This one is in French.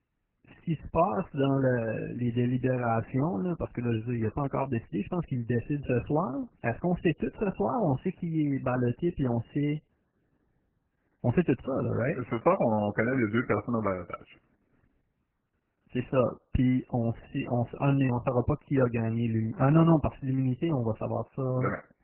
ce qui se passe dans le, les délibérations, là, parce que là, je veux dire, il n'a pas encore décidé. Je pense qu'il décide ce soir. Est-ce qu'on sait tout ce soir? On sait qui est balloté, puis on sait. On sait tout ça, là, right? Ce soir, on connaît les deux personnes au balotage. C'est ça. Puis on sait. On... Ah, mais on ne saura pas qui a gagné l'immunité. Ah, non, non, parce que l'immunité, on va savoir ça. Demain.